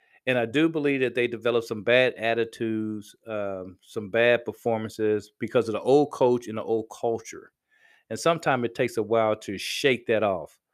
and I do believe that they develop some bad attitudes, um, some bad performances because of the old coach and the old culture, and sometimes it takes a while to shake that off.